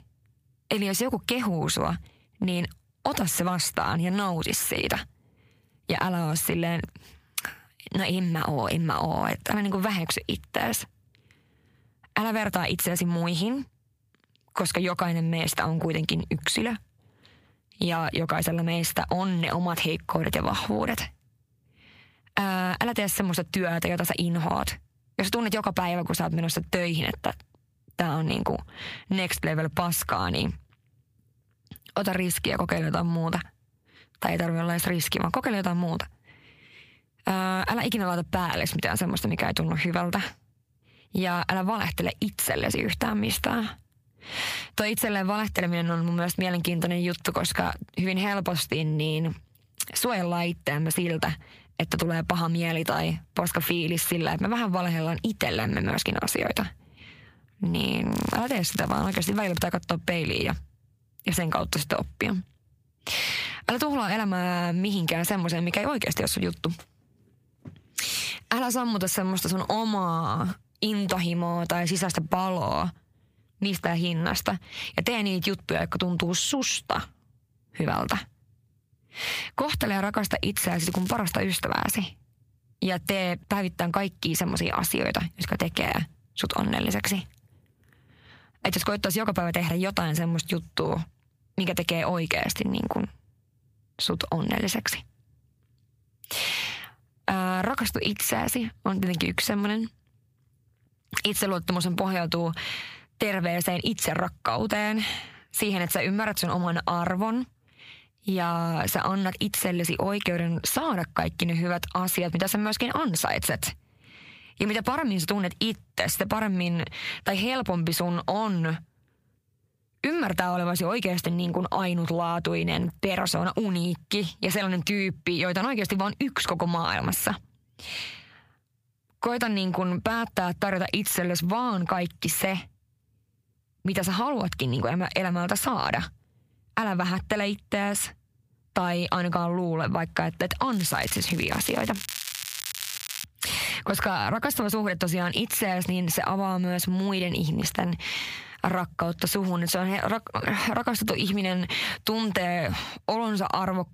Eli jos joku kehuu sua, niin ota se vastaan ja nausi siitä. Ja älä ole silleen, no en mä oo, en oo, että älä niin kuin väheksy ittees. Älä vertaa itseäsi muihin, koska jokainen meistä on kuitenkin yksilö. Ja jokaisella meistä on ne omat heikkoudet ja vahvuudet. Älä tee semmoista työtä, jota sä inhoat. Jos tunnet joka päivä, kun sä oot menossa töihin, että tämä on niin kuin next level paskaa, niin ota riskiä ja kokeile jotain muuta. Tai ei tarvi olla edes riski, vaan kokeile jotain muuta. Älä ikinä laita päälle mitään semmoista mikä ei tunnu hyvältä. Ja älä valehtele itsellesi yhtään mistään tuo itselleen valehteleminen on mun mielestä mielenkiintoinen juttu, koska hyvin helposti niin suojellaan siltä, että tulee paha mieli tai poska fiilis sillä, että me vähän valehdellaan itsellemme myöskin asioita. Niin älä tee sitä vaan oikeasti välillä pitää katsoa peiliin ja, ja sen kautta sitten oppia. Älä tuhlaa elämää mihinkään semmoiseen, mikä ei oikeasti ole sun juttu. Älä sammuta semmoista sun omaa intohimoa tai sisäistä paloa niistä ja hinnasta. Ja tee niitä juttuja, jotka tuntuu susta hyvältä. Kohtele ja rakasta itseäsi kuin parasta ystävääsi. Ja tee päivittäin kaikki sellaisia asioita, jotka tekee sut onnelliseksi. Että jos koittaisi joka päivä tehdä jotain semmoista juttua, mikä tekee oikeasti niin sut onnelliseksi. Ää, rakastu itseäsi on tietenkin yksi semmoinen. Itseluottamuksen pohjautuu terveeseen itserakkauteen. Siihen, että sä ymmärrät sun oman arvon ja sä annat itsellesi oikeuden saada kaikki ne hyvät asiat, mitä sä myöskin ansaitset. Ja mitä paremmin sä tunnet itse, sitä paremmin tai helpompi sun on ymmärtää olevasi oikeasti niin kuin ainutlaatuinen persona, uniikki ja sellainen tyyppi, joita on oikeasti vaan yksi koko maailmassa. Koita niin päättää tarjota itsellesi vaan kaikki se, mitä sä haluatkin niin kuin elämältä saada. Älä vähättele itseäsi tai ainakaan luule vaikka, että, että ansaitse hyviä asioita. Koska rakastava suhde tosiaan itseäsi, niin se avaa myös muiden ihmisten rakkautta suhun. Että se on, he, rak, rakastettu ihminen tuntee olonsa